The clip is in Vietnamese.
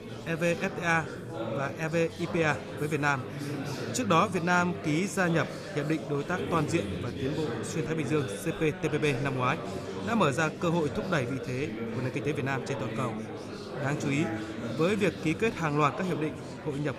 EVFTA và EVIPA với Việt Nam. Trước đó, Việt Nam ký gia nhập Hiệp định Đối tác Toàn diện và Tiến bộ Xuyên Thái Bình Dương CPTPP năm ngoái đã mở ra cơ hội thúc đẩy vị thế của nền kinh tế Việt Nam trên toàn cầu đáng chú ý với việc ký kết hàng loạt các hiệp định hội nhập